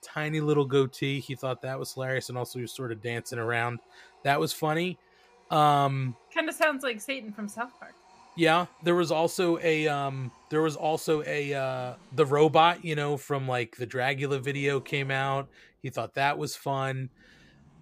tiny little goatee. He thought that was hilarious. And also, he was sort of dancing around. That was funny. Um, kind of sounds like Satan from South Park. Yeah, there was also a um there was also a uh the robot, you know, from like the Dragula video came out. He thought that was fun. Uh